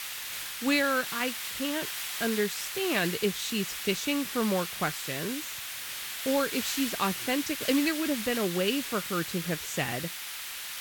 where I can't understand if she's fishing for more questions. Or if she's authentic, I mean, there would have been a way for her to have said,